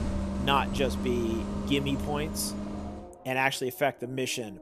not just be gimme points and actually affect the mission,